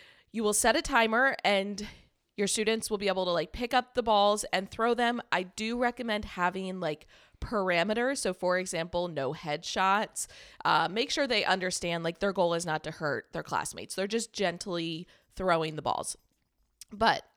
you will set a timer and your students will be able to like pick up the balls and throw them. I do recommend having like parameters. So for example, no headshots. Uh, make sure they understand like their goal is not to hurt their classmates. They're just gently throwing the balls. But